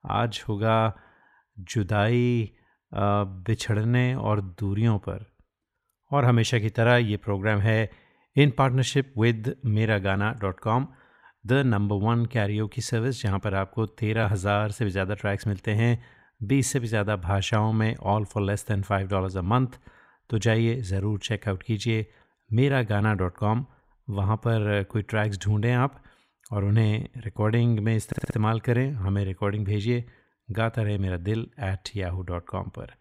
आज होगा जुदाई बिछड़ने और दूरियों पर और हमेशा की तरह ये प्रोग्राम है इन पार्टनरशिप विद गाना dot com the number one Cairo की सर्विस जहाँ पर आपको तेरह हज़ार से भी ज़्यादा ट्रैक्स मिलते हैं बीस से भी ज़्यादा भाषाओं में all for less than five dollars a month तो जाइए ज़रूर चेकआउट कीजिए मेरा गाना डॉट कॉम वहाँ पर कोई ट्रैक्स ढूँढें आप और उन्हें रिकॉर्डिंग में इस्तेमाल करें हमें रिकॉर्डिंग भेजिए गाता रहे मेरा दिल ऐट याहू डॉट कॉम पर